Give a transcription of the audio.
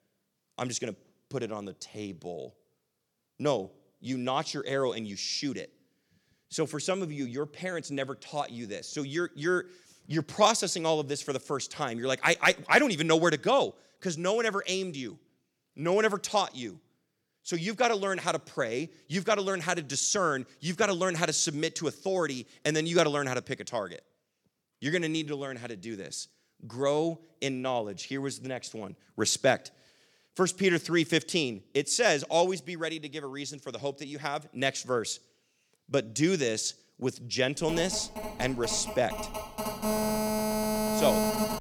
I'm just going to put it on the table. No, you notch your arrow and you shoot it. So, for some of you, your parents never taught you this. So, you're, you're, you're processing all of this for the first time. You're like, "I, I, I don't even know where to go, because no one ever aimed you. No one ever taught you. So you've got to learn how to pray, you've got to learn how to discern, you've got to learn how to submit to authority, and then you've got to learn how to pick a target. You're going to need to learn how to do this. Grow in knowledge. Here was the next one. Respect. 1 Peter 3:15. It says, "Always be ready to give a reason for the hope that you have, next verse. But do this with gentleness and respect. So